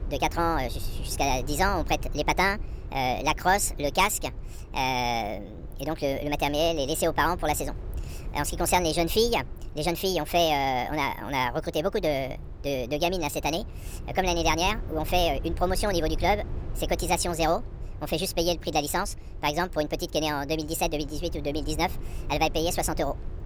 de de ans jusqu'à 10 ans, on prête les patins, euh, la crosse, le casque euh, et donc le, le matériel est laissé aux parents pour la saison. Alors, en ce qui concerne les jeunes filles, les jeunes filles ont fait, euh, on, a, on a recruté beaucoup de, de, de gamines là, cette année, comme l'année dernière, où on fait une promotion au niveau du club, c'est cotisation zéro. On fait juste payer le prix de la licence. Par exemple, pour une petite qui est née en 2017, 2018 ou 2019, elle va payer 60 euros.